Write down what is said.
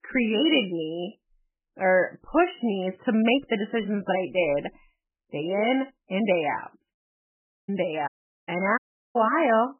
created me. Or push me to make the decisions that I did day in and day out, and day out. And after while,